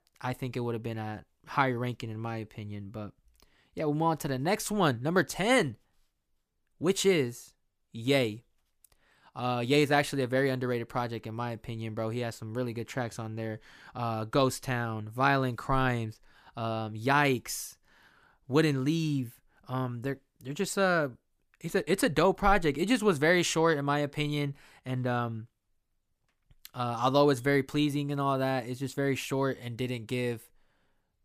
I think it would have been a higher ranking in my opinion. But yeah, we will move on to the next one, number ten, which is "Yay." Uh yeah, he's actually a very underrated project in my opinion, bro. He has some really good tracks on there. Uh Ghost Town, Violent Crimes, um Yikes, Wouldn't Leave. Um they are they're just uh, it's a He said it's a dope project. It just was very short in my opinion and um uh although it's very pleasing and all that, it's just very short and didn't give